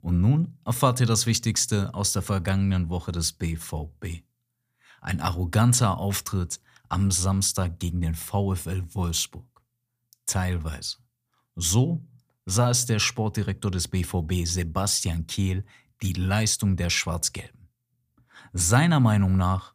und nun erfahrt ihr das Wichtigste aus der vergangenen Woche des BVB. Ein arroganter Auftritt am Samstag gegen den VFL Wolfsburg. Teilweise. So sah es der Sportdirektor des BVB Sebastian Kehl, die Leistung der Schwarz-Gelben. Seiner Meinung nach